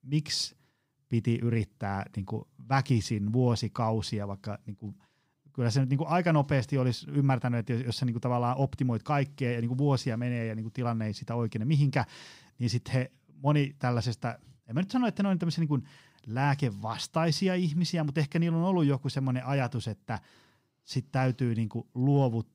miksi piti yrittää väkisin vuosikausia vaikka – Kyllä se nyt niin kuin aika nopeasti olisi ymmärtänyt, että jos, jos sä niin kuin tavallaan optimoit kaikkea ja niin kuin vuosia menee ja niin kuin tilanne ei sitä oikein mihinkään, niin sitten he moni tällaisesta, en mä nyt sano, että ne on tämmöisiä niin kuin lääkevastaisia ihmisiä, mutta ehkä niillä on ollut joku semmoinen ajatus, että sitten täytyy niin kuin